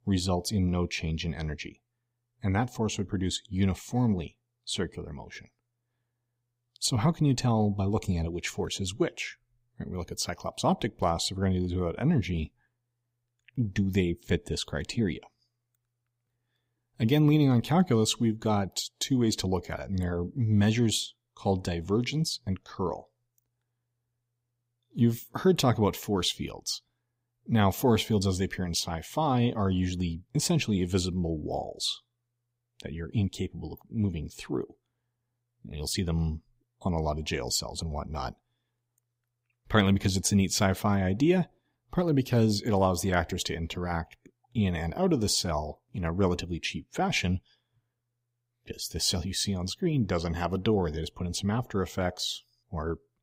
results in no change in energy. And that force would produce uniformly circular motion. So how can you tell by looking at it which force is which? Right, we look at cyclops optic blasts, so if we're going to do this without energy, do they fit this criteria? Again, leaning on calculus, we've got two ways to look at it, and there are measures called divergence and curl. You've heard talk about force fields. Now, force fields, as they appear in sci fi, are usually essentially invisible walls that you're incapable of moving through. And you'll see them on a lot of jail cells and whatnot. Partly because it's a neat sci fi idea, partly because it allows the actors to interact. In and out of the cell in a relatively cheap fashion, because this cell you see on screen doesn't have a door. They just put in some after effects, or